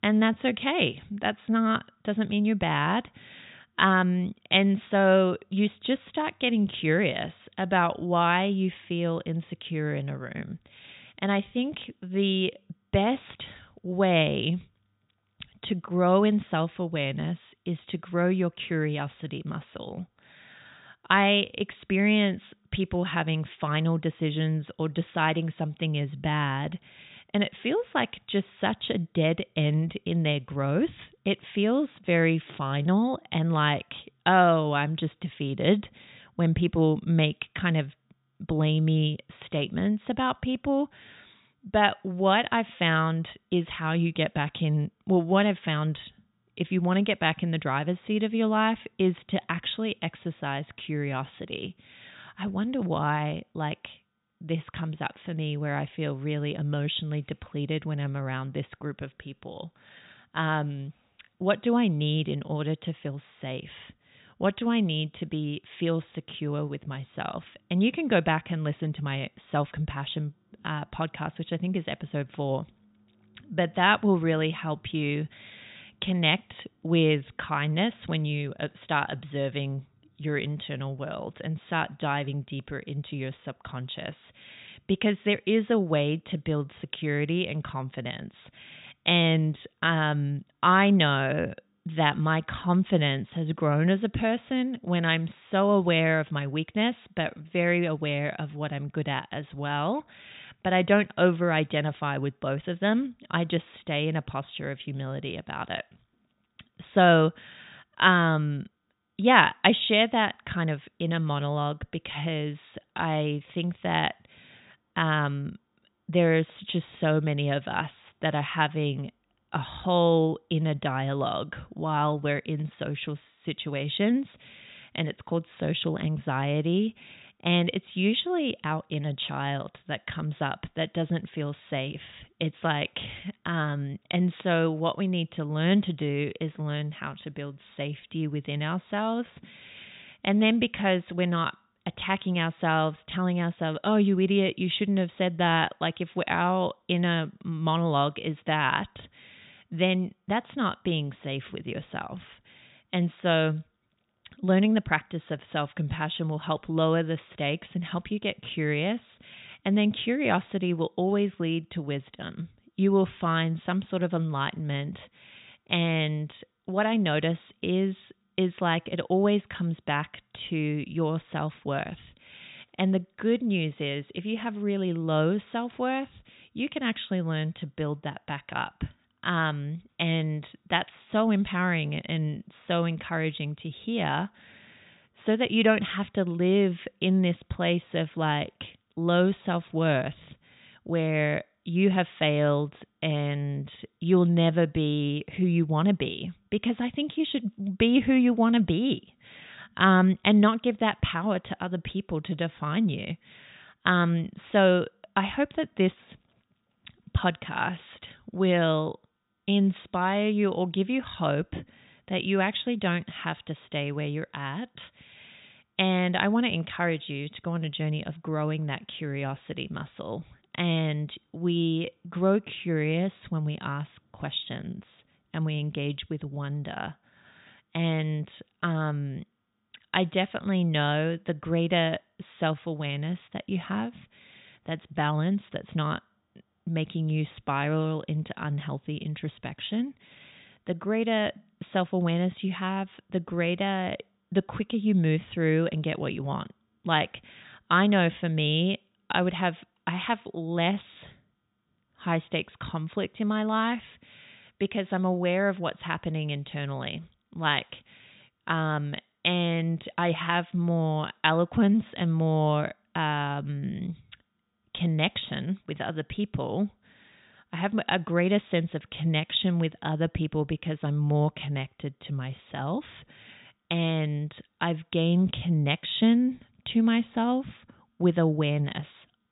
and that's okay. That's not doesn't mean you're bad. Um, and so, you just start getting curious about why you feel insecure in a room. And I think the best way to grow in self-awareness is to grow your curiosity muscle. I experience people having final decisions or deciding something is bad. And it feels like just such a dead end in their growth. It feels very final and like, oh, I'm just defeated when people make kind of blamey statements about people. But what I've found is how you get back in, well, what I've found. If you want to get back in the driver's seat of your life, is to actually exercise curiosity. I wonder why, like this comes up for me, where I feel really emotionally depleted when I'm around this group of people. Um, what do I need in order to feel safe? What do I need to be feel secure with myself? And you can go back and listen to my self compassion uh, podcast, which I think is episode four, but that will really help you. Connect with kindness when you start observing your internal world and start diving deeper into your subconscious because there is a way to build security and confidence. And um, I know that my confidence has grown as a person when I'm so aware of my weakness, but very aware of what I'm good at as well. But I don't over identify with both of them. I just stay in a posture of humility about it. So, um, yeah, I share that kind of inner monologue because I think that um, there's just so many of us that are having a whole inner dialogue while we're in social situations, and it's called social anxiety. And it's usually our inner child that comes up that doesn't feel safe. It's like, um, and so what we need to learn to do is learn how to build safety within ourselves. And then because we're not attacking ourselves, telling ourselves, oh you idiot, you shouldn't have said that, like if we're our inner monologue is that, then that's not being safe with yourself. And so Learning the practice of self-compassion will help lower the stakes and help you get curious, and then curiosity will always lead to wisdom. You will find some sort of enlightenment, and what I notice is is like it always comes back to your self-worth. And the good news is, if you have really low self-worth, you can actually learn to build that back up um and that's so empowering and so encouraging to hear so that you don't have to live in this place of like low self-worth where you have failed and you'll never be who you want to be because i think you should be who you want to be um and not give that power to other people to define you um, so i hope that this podcast will Inspire you or give you hope that you actually don't have to stay where you're at. And I want to encourage you to go on a journey of growing that curiosity muscle. And we grow curious when we ask questions and we engage with wonder. And um, I definitely know the greater self awareness that you have that's balanced, that's not making you spiral into unhealthy introspection the greater self-awareness you have the greater the quicker you move through and get what you want like i know for me i would have i have less high stakes conflict in my life because i'm aware of what's happening internally like um and i have more eloquence and more um connection with other people i have a greater sense of connection with other people because i'm more connected to myself and i've gained connection to myself with awareness